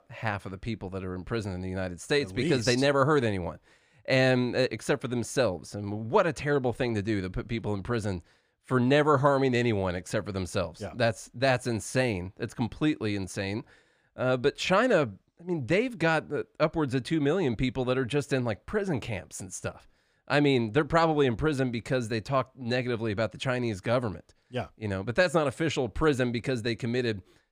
half of the people that are in prison in the United States the because least. they never hurt anyone and except for themselves. And what a terrible thing to do to put people in prison for never harming anyone except for themselves. Yeah. That's, that's insane. It's completely insane. Uh, but China, I mean, they've got upwards of 2 million people that are just in like prison camps and stuff. I mean, they're probably in prison because they talk negatively about the Chinese government. Yeah, you know but that's not official prison because they committed